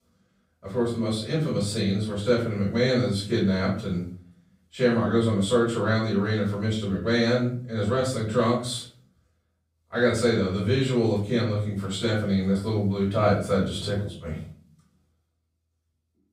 of course the most infamous scene is where stephanie mcmahon is kidnapped and Shamrock goes on a search around the arena for Mr. McMahon in his wrestling trunks. I got to say, though, the visual of Ken looking for Stephanie in his little blue tights, that just tickles me.